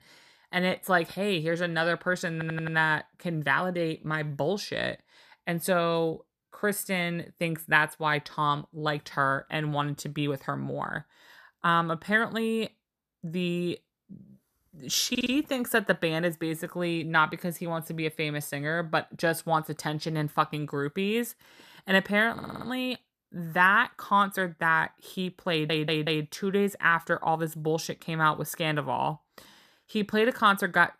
and it's like hey here's another person that can validate my bullshit and so kristen thinks that's why tom liked her and wanted to be with her more um apparently the she thinks that the band is basically not because he wants to be a famous singer but just wants attention and fucking groupies and apparently that concert that he played two days after all this bullshit came out with scandival he played a concert got